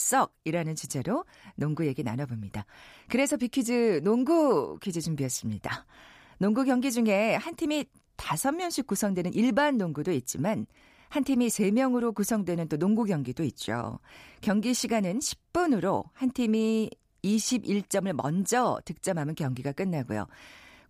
주제로 농구 얘기 나눠봅니다. 그래서 빅퀴즈 농구 퀴즈 준비했습니다. 농구 경기 중에 한 팀이 5명씩 구성되는 일반 농구도 있지만 한 팀이 3명으로 구성되는 또 농구 경기도 있죠. 경기 시간은 10분으로 한 팀이 21점을 먼저 득점하면 경기가 끝나고요.